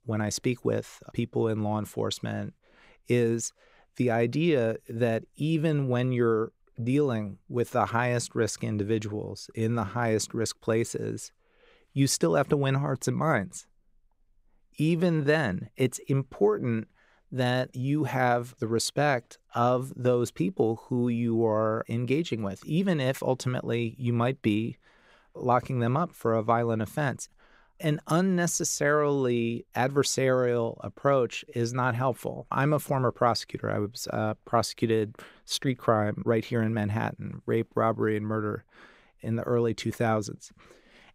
when I speak with people in law enforcement is the idea that even when you're dealing with the highest risk individuals in the highest risk places, you still have to win hearts and minds. Even then, it's important that you have the respect of those people who you are engaging with, even if ultimately you might be locking them up for a violent offense. An unnecessarily adversarial approach is not helpful. I'm a former prosecutor. I was uh, prosecuted street crime right here in Manhattan, rape, robbery, and murder in the early 2000s.